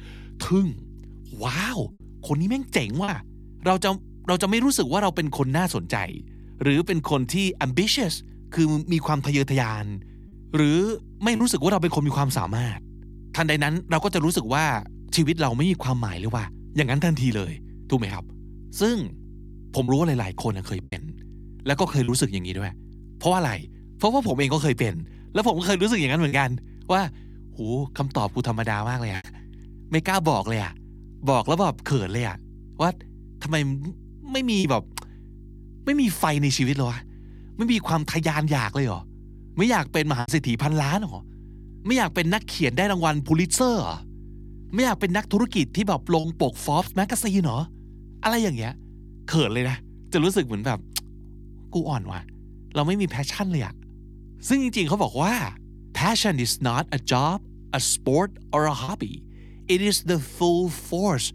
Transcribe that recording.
ทึ่งว้าวคนนี้แม่งเจ๋งว่ะเราจะเราจะไม่รู้สึกว่าเราเป็นคนน่าสนใจหรือเป็นคนที่ ambitious คือมีความทะเยอทะยานหรือไม่รู้สึกว่าเราเป็นคนมีความสามารถทันใดนั้นเราก็จะรู้สึกว่าชีวิตเราไม่มีความหมายเลยว่ะอย่างนั้นทันทีเลยถูกไหมครับซึ่งผมรู้ว่าหลายๆคนเคยเป็นแล้วก็เคยรู้สึกอย่างนี้ด้วยเพราะอะไรเพราะว่าผมเองก็เคยเป็นแล้วผมก็เคยรู้สึกอย่างนั้นเหมือนกันว่าหูคาตอบกูธรรมดามากเลยอะไม่กล้าบอกเลยอะบอกแล้วแบบเขินเลยอะว่าทาไมไม่มีแบบไม่มีไฟในชีวิตยรอไม่มีความทะยานอยากเลยเหรอไม่อยากเป็นมหาเศรษฐีพันล้านหรอไม่อยากเป็นนักเขียนได้รางวัลพูลิตเซอร์หรอไม่อยากเป็นนักธุรกิจที่แบบลงปกฟอสแมกซีนหรออะไรอย่างเงี้ยเขินเลยนะจะรู้สึกเหมือนแบบก <Glou-on> ูอ่อนวะเราไม่มีแพชชั่นเลยอะซึ่งจริงๆเขาบอกว่า passion is not a job a sport or a hobby it is the full force